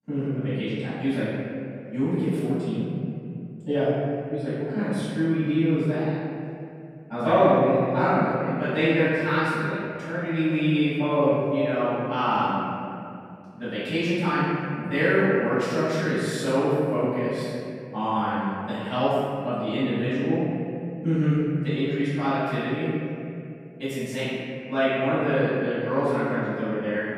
of vacation time. He was like, You only get 14? Yeah. He was like, What kind of screwy deal is that? I was like, Oh yeah, yeah. I don't know, but they—they're constantly like paternity leave, oh, yeah. you know, um, the vacation time. Their work structure is so focused on the health of the individual mm-hmm. to increase productivity. It's insane. Like one of the the girls that I'm friends with over there